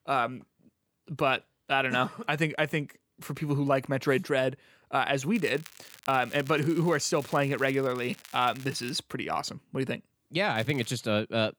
but I don't know. I think I think for people who like Metroid Dread, uh, as we did, um, and, but who, who are still playing it regularly, um, this is pretty awesome. What do you think? Yeah, I think it's just a.